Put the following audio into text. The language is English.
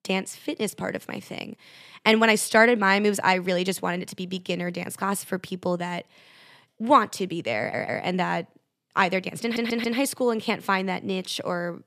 dance fitness part of my thing and when i started my moves i really just wanted it to be beginner dance class for people that want to be there and that either danced in high school and can't find that niche or